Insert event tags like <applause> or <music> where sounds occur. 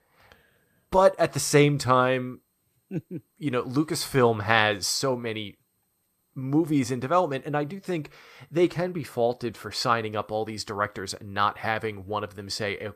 But at the same time, <laughs> you know, Lucasfilm has so many. Movies in development, and I do think they can be faulted for signing up all these directors and not having one of them say,